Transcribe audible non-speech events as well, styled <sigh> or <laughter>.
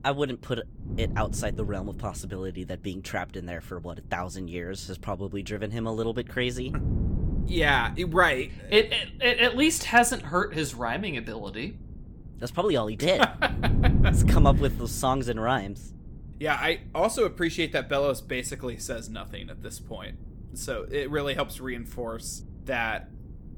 I wouldn't put it. It outside the realm of possibility, that being trapped in there for what a thousand years has probably driven him a little bit crazy, yeah, right. It, it, it at least hasn't hurt his rhyming ability. That's probably all he did, it's <laughs> come up with those songs and rhymes. Yeah, I also appreciate that Bellows basically says nothing at this point, so it really helps reinforce that